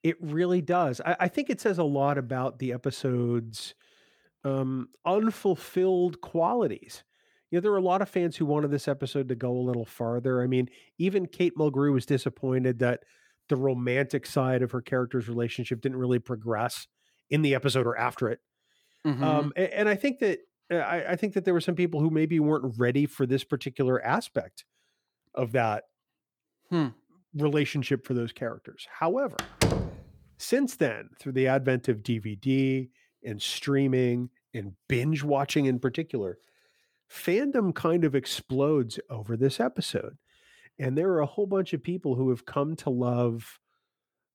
It really does. I, I think it says a lot about the episode's um, unfulfilled qualities. You know, there are a lot of fans who wanted this episode to go a little farther. I mean, even Kate Mulgrew was disappointed that the romantic side of her character's relationship didn't really progress in the episode or after it. Mm-hmm. Um, and, and I think that I, I think that there were some people who maybe weren't ready for this particular aspect of that hmm. relationship for those characters. However. Since then, through the advent of DVD and streaming and binge watching in particular, fandom kind of explodes over this episode. And there are a whole bunch of people who have come to love